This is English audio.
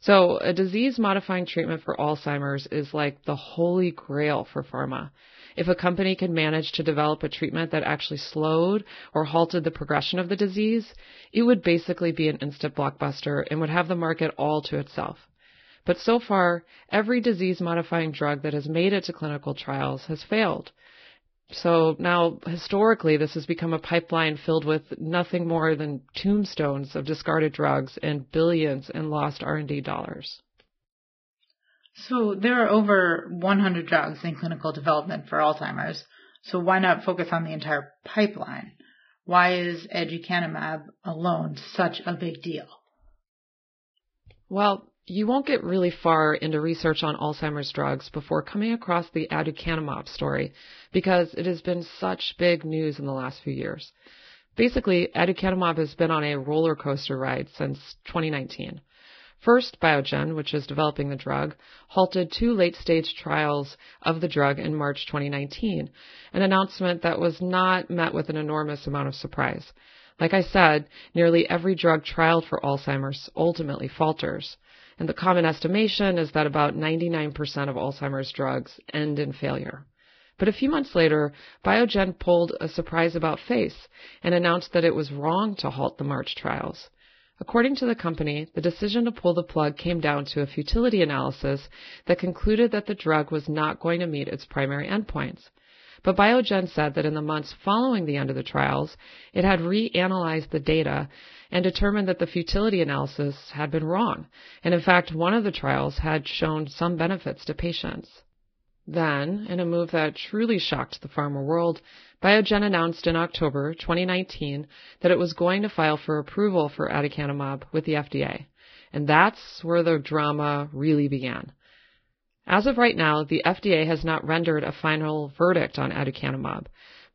So, a disease modifying treatment for Alzheimer's is like the holy grail for pharma. If a company could manage to develop a treatment that actually slowed or halted the progression of the disease, it would basically be an instant blockbuster and would have the market all to itself. But so far every disease modifying drug that has made it to clinical trials has failed. So now historically this has become a pipeline filled with nothing more than tombstones of discarded drugs and billions in lost R&D dollars. So there are over 100 drugs in clinical development for Alzheimer's. So why not focus on the entire pipeline? Why is educanumab alone such a big deal? Well, you won't get really far into research on Alzheimer's drugs before coming across the aducanumab story, because it has been such big news in the last few years. Basically, aducanumab has been on a roller coaster ride since 2019. First, Biogen, which is developing the drug, halted two late-stage trials of the drug in March 2019, an announcement that was not met with an enormous amount of surprise. Like I said, nearly every drug trialed for Alzheimer's ultimately falters. And the common estimation is that about 99% of Alzheimer's drugs end in failure. But a few months later, Biogen pulled a surprise about face and announced that it was wrong to halt the March trials. According to the company, the decision to pull the plug came down to a futility analysis that concluded that the drug was not going to meet its primary endpoints. But Biogen said that in the months following the end of the trials, it had reanalyzed the data and determined that the futility analysis had been wrong. And in fact, one of the trials had shown some benefits to patients. Then, in a move that truly shocked the pharma world, Biogen announced in October 2019 that it was going to file for approval for adicantomab with the FDA. And that's where the drama really began. As of right now, the FDA has not rendered a final verdict on aducanumab.